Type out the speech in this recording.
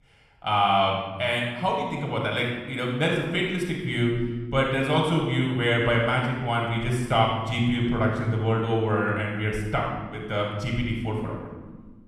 Uh, and how do you think about that? Like, you know, there is a fatalistic view, but there's also a view where by a magic wand, we just stop GPU production the world over and we are stuck with the GPT-4 forever.